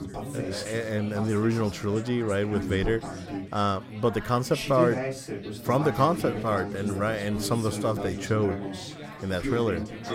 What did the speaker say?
uh, and and the original trilogy, right with Vader. Um, but the concept art from the concept art and right and some of the stuff they showed in that trailer,